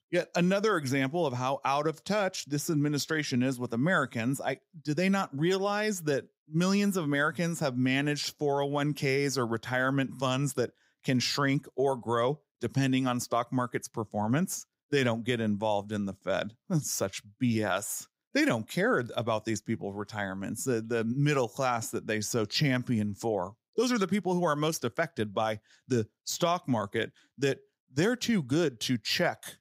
yet another example of how out of touch this administration is with americans i do they not realize that millions of americans have managed 401k's or retirement funds that can shrink or grow depending on stock market's performance they don't get involved in the fed that's such bs they don't care about these people's retirements the, the middle class that they so champion for those are the people who are most affected by the stock market that they're too good to check